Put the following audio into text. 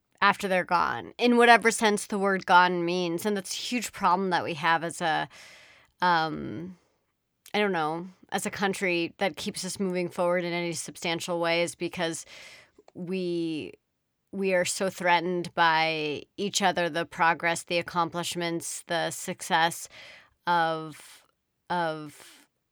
after they're gone in whatever sense the word gone means and that's a huge problem that we have as a um, I don't know as a country that keeps us moving forward in any substantial ways because we we are so threatened by each other the progress the accomplishments the success of of